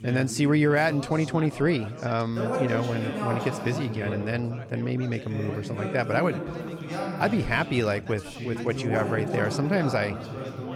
And then see where you're at in 2023. Um, you know, when when it gets busy again, and then then maybe make a move or something like that. But I would, I'd be happy like with with what you have right there. Sometimes I,